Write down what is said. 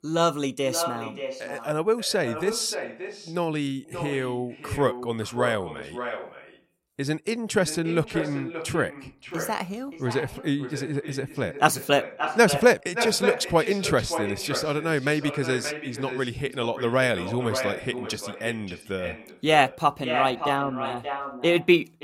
lovely dismount uh, and i will say this nolly heel crook on this rail mate is an interesting looking trick is that a heel or is it a fl- is it, is it, is it a flip that's a flip no, it's a flip it just looks quite interesting it's just i don't know maybe because he's not really hitting a lot of the rail he's almost like hitting just the end of the yeah popping right down there it'd be